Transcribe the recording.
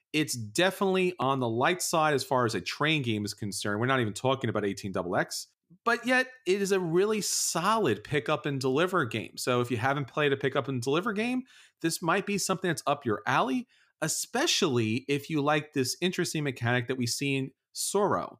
It's definitely on the light side as far as a train game is concerned. we're not even talking about 18 double X but yet it is a really solid pickup and deliver game. So if you haven't played a pickup and deliver game, this might be something that's up your alley, especially if you like this interesting mechanic that we see in Soro.